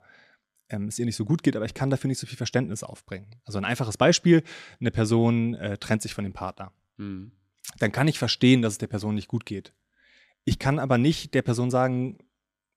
ähm, es ihr nicht so gut geht, aber ich kann dafür nicht so viel Verständnis aufbringen. Also ein einfaches Beispiel: Eine Person äh, trennt sich von dem Partner. Mhm. Dann kann ich verstehen, dass es der Person nicht gut geht. Ich kann aber nicht der Person sagen: